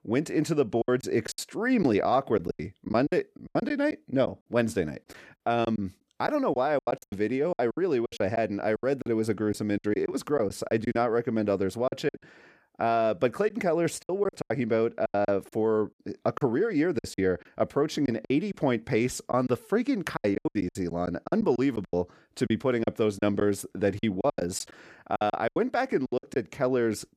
Went into the boards extremely awkwardly Monday. Monday night? No, Wednesday night. Um, I don't know why I watched the video. I really wish I hadn't. I read that it was a gruesome injury. It was gross. I do not recommend others watch it. Uh, but Clayton Keller's still worth talking about uh for a career year this year, approaching an 80 point pace on the freaking Coyotes, Elon. Unbelievable to be putting up those numbers that he was. Uh, I went back and looked at Keller's